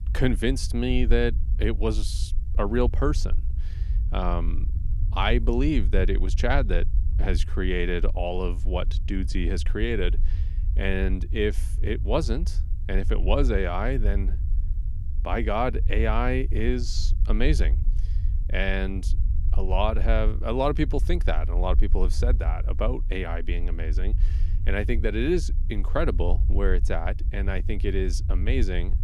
convinced me that it was a real person. Um, I believe that it was Chad that has created all of what Doodsey has created. And if it wasn't, and if it was AI, then, by God, AI is amazing. And a lot have a lot of people think that, and a lot of people have said that, about AI being amazing. And I think that it is incredible where it's at, and I think it is amazing,